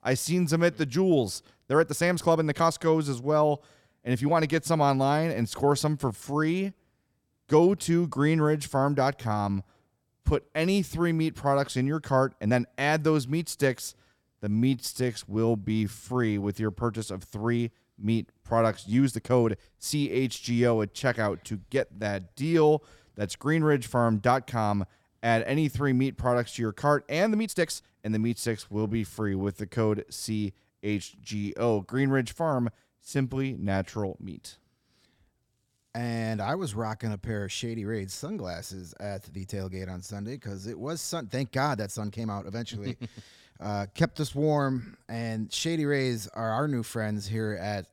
I seen some at the jewels. They're at the Sam's club and the Costco's as well. And if you want to get some online and score some for free, Go to greenridgefarm.com, put any three meat products in your cart, and then add those meat sticks. The meat sticks will be free with your purchase of three meat products. Use the code CHGO at checkout to get that deal. That's greenridgefarm.com. Add any three meat products to your cart and the meat sticks, and the meat sticks will be free with the code CHGO. Greenridge Farm, simply natural meat. And I was rocking a pair of Shady Rays sunglasses at the tailgate on Sunday because it was sun. Thank God that sun came out eventually, uh, kept us warm. And Shady Rays are our new friends here at